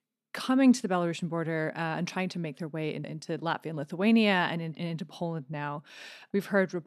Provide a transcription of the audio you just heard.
coming to the belarusian border uh, and trying to make their way in, into latvia and lithuania and in, into poland now we've heard